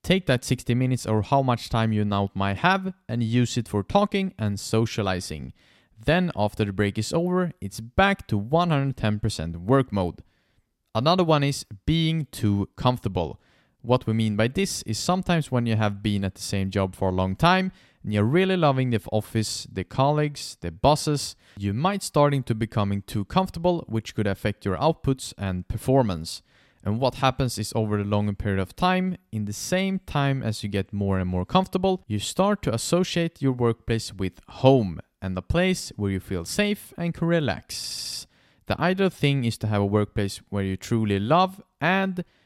Take that 60 minutes or how much time you now might have and use it for talking and socializing. Then after the break is over, it's back to 110% work mode. Another one is being too comfortable what we mean by this is sometimes when you have been at the same job for a long time and you're really loving the office the colleagues the bosses you might start into becoming too comfortable which could affect your outputs and performance and what happens is over a longer period of time in the same time as you get more and more comfortable you start to associate your workplace with home and the place where you feel safe and can relax the ideal thing is to have a workplace where you truly love and